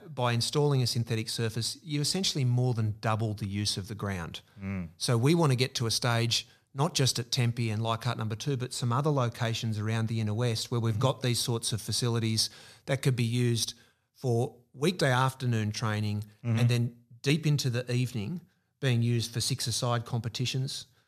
by installing a synthetic surface, you essentially more than double the use of the ground. Mm. So we want to get to a stage, not just at Tempe and Leichhardt number no. two, but some other locations around the inner West where we've mm-hmm. got these sorts of facilities that could be used for weekday afternoon training mm-hmm. and then deep into the evening, being used for six-a-side competitions.